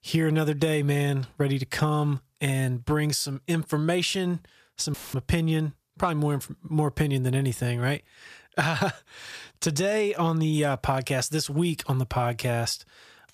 Here another day, man. Ready to come and bring some information, some opinion. Probably more inf- more opinion than anything, right? Uh, today on the uh, podcast, this week on the podcast,